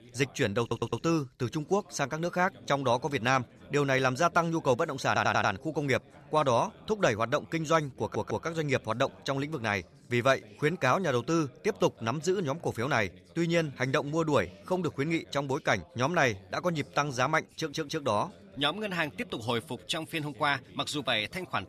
dịch chuyển đầu tư từ trung quốc sang các nước khác trong đó có việt nam điều này làm gia tăng nhu cầu bất động sản khu công nghiệp qua đó thúc đẩy hoạt động kinh doanh của các doanh nghiệp hoạt động trong lĩnh vực này vì vậy khuyến cáo nhà đầu tư tiếp tục nắm giữ nhóm cổ phiếu này tuy nhiên hành động mua đuổi không được khuyến nghị trong bối cảnh nhóm này đã có nhịp tăng giá mạnh trước đó Nhóm ngân hàng tiếp tục hồi phục trong phiên hôm qua, mặc dù vậy thanh khoản